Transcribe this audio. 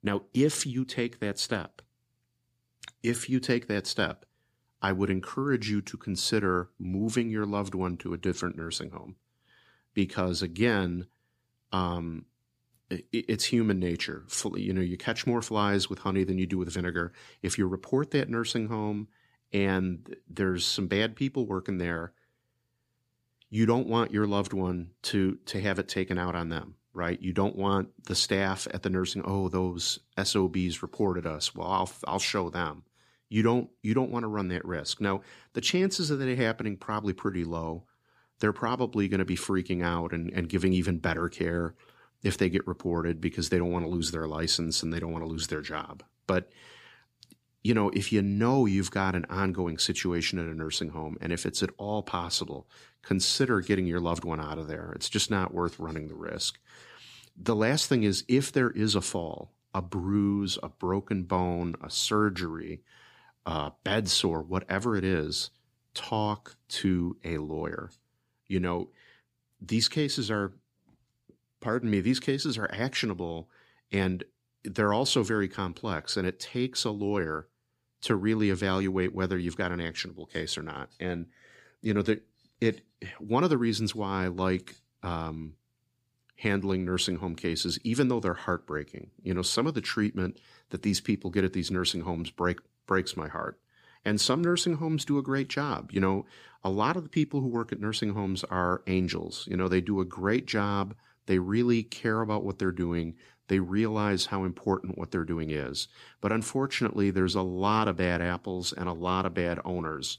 now if you take that step if you take that step i would encourage you to consider moving your loved one to a different nursing home because again um, it, it's human nature Fully, you know you catch more flies with honey than you do with vinegar if you report that nursing home and there's some bad people working there you don't want your loved one to, to have it taken out on them, right? You don't want the staff at the nursing, oh, those SOBs reported us. Well, I'll, I'll show them. You don't, you don't want to run that risk. Now, the chances of that happening probably pretty low. They're probably going to be freaking out and, and giving even better care if they get reported because they don't want to lose their license and they don't want to lose their job. But, you know, if you know you've got an ongoing situation in a nursing home, and if it's at all possible, consider getting your loved one out of there. it's just not worth running the risk. the last thing is if there is a fall, a bruise, a broken bone, a surgery, a bed sore, whatever it is, talk to a lawyer. you know, these cases are, pardon me, these cases are actionable, and they're also very complex, and it takes a lawyer, to really evaluate whether you've got an actionable case or not, and you know that it, one of the reasons why I like um, handling nursing home cases, even though they're heartbreaking, you know, some of the treatment that these people get at these nursing homes break, breaks my heart, and some nursing homes do a great job. You know, a lot of the people who work at nursing homes are angels. You know, they do a great job. They really care about what they're doing. They realize how important what they're doing is. But unfortunately, there's a lot of bad apples and a lot of bad owners